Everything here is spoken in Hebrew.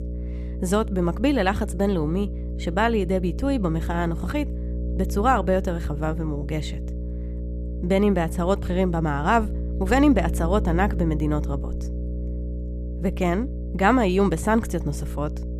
זאת במקביל ללחץ בינלאומי שבא לידי ביטוי במחאה הנוכחית בצורה הרבה יותר רחבה ומורגשת. בין אם בהצהרות בכירים במערב, ובין אם בהצהרות ענק במדינות רבות. וכן, גם האיום בסנקציות נוספות